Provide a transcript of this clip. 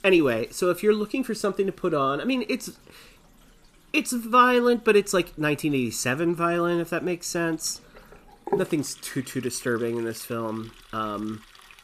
Anyway, so if you're looking for something to put on, I mean, it's it's violent, but it's like 1987 violent if that makes sense. Nothing's too too disturbing in this film. Um,